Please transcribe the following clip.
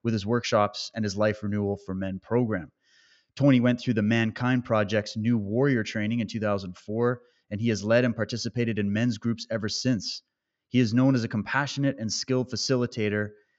with his workshops and his life renewal for men program tony went through the mankind project's new warrior training in 2004 and he has led and participated in men's groups ever since he is known as a compassionate and skilled facilitator